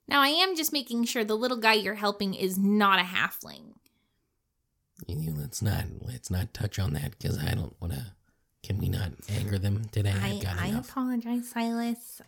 Now, I am just making sure the little guy you're helping is not a halfling. You know, let's, not, let's not touch on that because I don't want to. Can we not anger them today? I, I apologize, Silas.